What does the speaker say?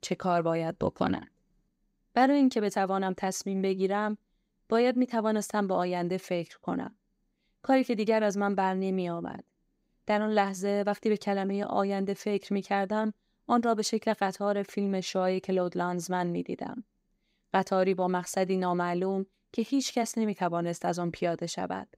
چه کار باید بکنند. برای اینکه بتوانم تصمیم بگیرم، باید می توانستم به آینده فکر کنم. کاری که دیگر از من بر آمد. در آن لحظه وقتی به کلمه آینده فکر می کردم آن را به شکل قطار فیلم شایی کلود لانزمن می دیدم. قطاری با مقصدی نامعلوم که هیچ کس نمی توانست از آن پیاده شود.